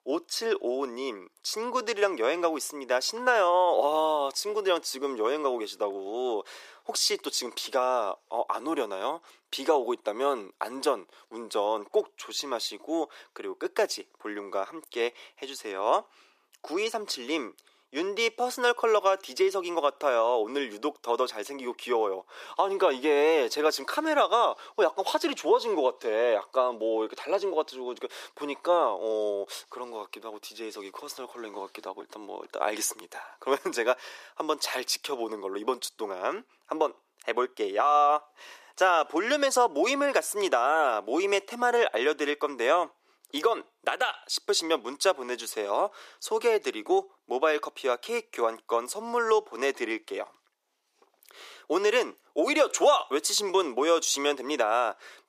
5755님, 친구들이랑 여행 가고 있습니다. 신나요? 와, 친구들이랑 지금 여행 가고 계시다고. 혹시 또 지금 비가, 어, 안 오려나요? 비가 오고 있다면, 안전, 운전 꼭 조심하시고, 그리고 끝까지 볼륨과 함께 해주세요. 9237님, 윤디 퍼스널 컬러가 DJ석인 것 같아요. 오늘 유독 더더 잘 생기고 귀여워요. 아, 그러니까 이게 제가 지금 카메라가 약간 화질이 좋아진 것 같아. 약간 뭐 이렇게 달라진 것 같아지고 보니까 어, 그런 것 같기도 하고 DJ석이 퍼스널 컬러인 것 같기도 하고 일단 뭐 일단 알겠습니다. 그러면 제가 한번 잘 지켜보는 걸로 이번 주 동안 한번 해볼게요. 자, 볼륨에서 모임을 갔습니다. 모임의 테마를 알려드릴 건데요. 이건, 나다! 싶으시면 문자 보내주세요. 소개해드리고, 모바일 커피와 케이크 교환권 선물로 보내드릴게요. 오늘은, 오히려 좋아! 외치신 분 모여주시면 됩니다.